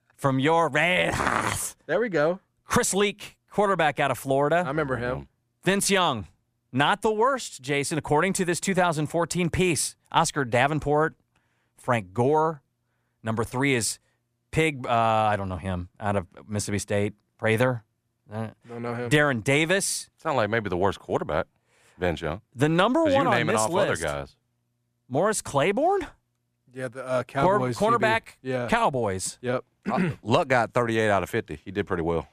from your ass. there we go. Chris Leak, quarterback out of Florida. I remember him. Vince Young, not the worst. Jason, according to this 2014 piece, Oscar Davenport, Frank Gore, number three is Pig. Uh, I don't know him. Out of Mississippi State, Prather. I don't know him. Darren Davis. Sound like maybe the worst quarterback. Vince Young, the number one. You name naming on this off list. other guys. Morris Claiborne? Yeah, the uh, Cowboys cornerback, quarterback yeah. Cowboys. Yep. Luck got 38 out of 50. He did pretty well.